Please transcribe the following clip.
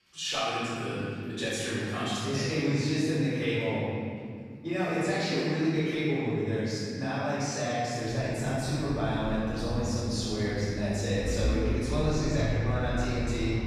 shot it into the the jet stream of consciousness? It, it was just in the cable. You know, it's actually a really good cable movie. There's not like sex. There's not, it's not super violent. There's only some swears and that's it. Mm-hmm. So it, it's one of those things that could run on TNT,